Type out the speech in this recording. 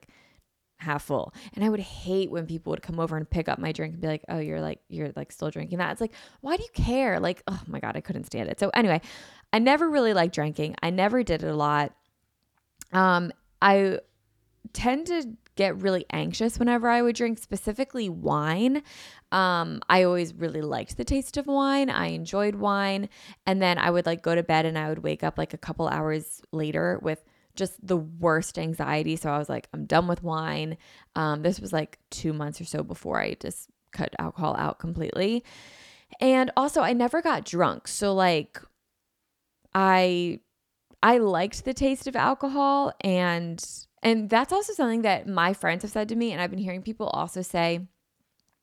half full and i would hate when people would come over and pick up my drink and be like oh you're like you're like still drinking that it's like why do you care like oh my god i couldn't stand it so anyway i never really liked drinking i never did it a lot um i tend to get really anxious whenever i would drink specifically wine um, i always really liked the taste of wine i enjoyed wine and then i would like go to bed and i would wake up like a couple hours later with just the worst anxiety so i was like i'm done with wine um, this was like two months or so before i just cut alcohol out completely and also i never got drunk so like i i liked the taste of alcohol and and that's also something that my friends have said to me. And I've been hearing people also say,